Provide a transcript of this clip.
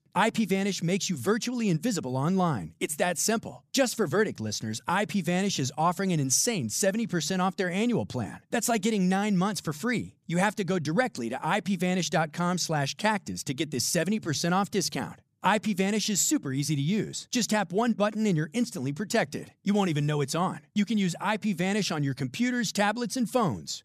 IPVanish makes you virtually invisible online. It's that simple. Just for Verdict listeners, IPVanish is offering an insane 70% off their annual plan. That's like getting nine months for free. You have to go directly to IPVanish.com/cactus to get this 70% off discount. IP Vanish is super easy to use. Just tap one button and you're instantly protected. You won't even know it's on. You can use IP Vanish on your computers, tablets, and phones,